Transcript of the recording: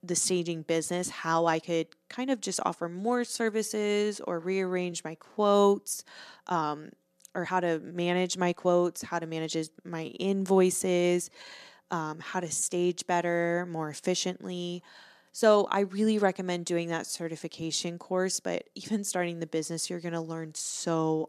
the staging business, how I could kind of just offer more services or rearrange my quotes um, or how to manage my quotes, how to manage my invoices, um, how to stage better, more efficiently so i really recommend doing that certification course but even starting the business you're going to learn so